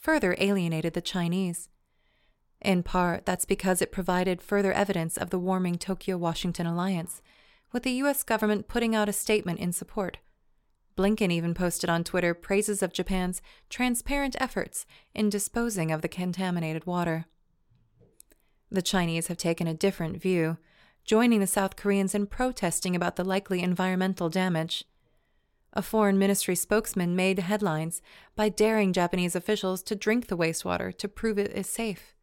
further alienated the chinese in part that's because it provided further evidence of the warming tokyo-washington alliance with the u.s. government putting out a statement in support Lincoln even posted on Twitter praises of Japan's transparent efforts in disposing of the contaminated water. The Chinese have taken a different view, joining the South Koreans in protesting about the likely environmental damage. A foreign ministry spokesman made headlines by daring Japanese officials to drink the wastewater to prove it is safe,